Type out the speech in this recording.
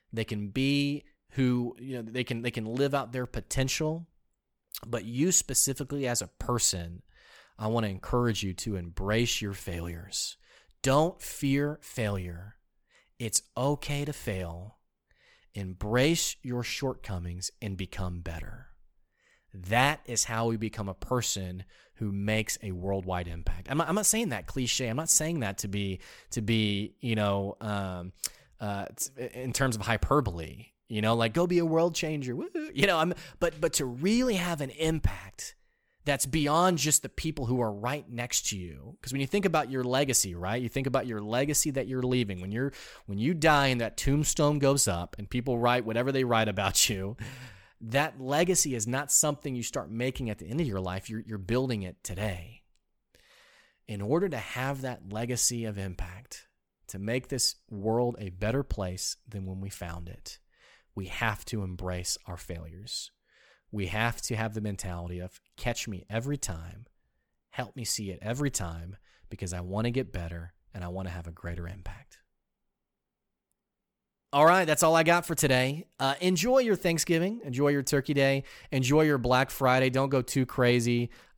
they can be who you know, they can they can live out their potential. But you specifically as a person, I want to encourage you to embrace your failures. Don't fear failure. It's okay to fail. Embrace your shortcomings and become better. That is how we become a person who makes a worldwide impact. I'm not, I'm not saying that cliche. I'm not saying that to be to be you know, um, uh, t- in terms of hyperbole, you know, like go be a world changer, Woo-hoo. you know. I'm but but to really have an impact that's beyond just the people who are right next to you. Because when you think about your legacy, right? You think about your legacy that you're leaving when you're when you die, and that tombstone goes up, and people write whatever they write about you. That legacy is not something you start making at the end of your life. You're, you're building it today. In order to have that legacy of impact, to make this world a better place than when we found it, we have to embrace our failures. We have to have the mentality of catch me every time, help me see it every time, because I want to get better and I want to have a greater impact all right that's all i got for today uh, enjoy your thanksgiving enjoy your turkey day enjoy your black friday don't go too crazy